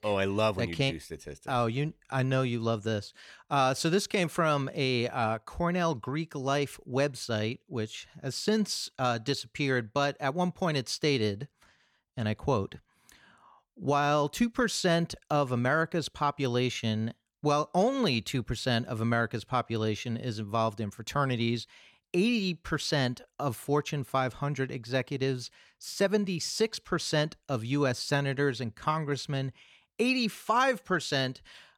Oh, I love when you do statistics. Oh, you! I know you love this. Uh, so this came from a uh, Cornell Greek Life website, which has since uh, disappeared. But at one point, it stated, and I quote: "While two percent of America's population, while well, only two percent of America's population is involved in fraternities." 80% of Fortune 500 executives, 76% of US senators and congressmen,